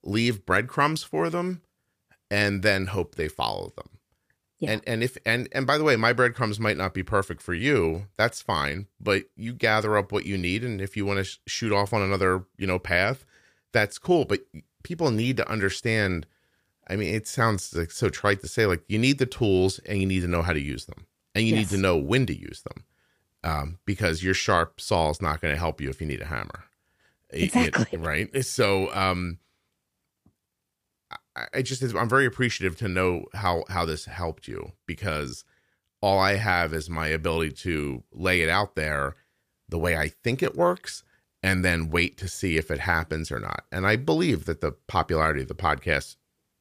leave breadcrumbs for them and then hope they follow them yeah. and and if and and by the way my breadcrumbs might not be perfect for you that's fine but you gather up what you need and if you want to sh- shoot off on another you know path that's cool but people need to understand I mean it sounds like so trite to say like you need the tools and you need to know how to use them and you yes. need to know when to use them um, because your sharp saw is not going to help you if you need a hammer, exactly. it, Right. So, um, I, I just—I'm very appreciative to know how how this helped you because all I have is my ability to lay it out there the way I think it works, and then wait to see if it happens or not. And I believe that the popularity of the podcast